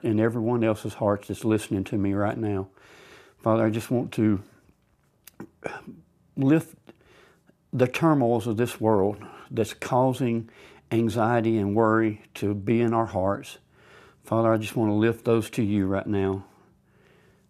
and everyone else's hearts that's listening to me right now, Father. I just want to lift the turmoils of this world that's causing anxiety and worry to be in our hearts. Father, I just want to lift those to you right now